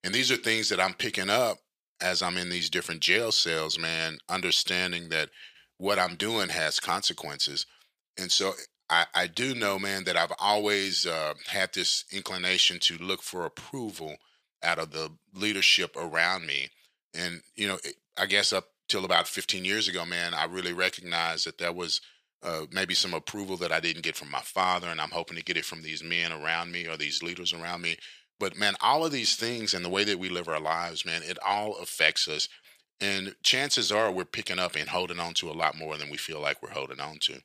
and these are things that i'm picking up as i'm in these different jail cells man understanding that what i'm doing has consequences and so i i do know man that i've always uh had this inclination to look for approval out of the leadership around me and you know it, i guess up till about 15 years ago man i really recognized that that was uh, maybe some approval that I didn't get from my father, and I'm hoping to get it from these men around me or these leaders around me. But man, all of these things and the way that we live our lives, man, it all affects us. And chances are we're picking up and holding on to a lot more than we feel like we're holding on to.